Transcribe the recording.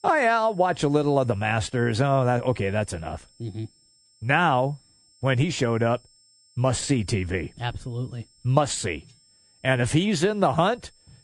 oh, yeah, I'll watch a little of the Masters. Oh, that, okay, that's enough. Mm-hmm. Now, when he showed up, must see TV. Absolutely. Must see. And if he's in the hunt,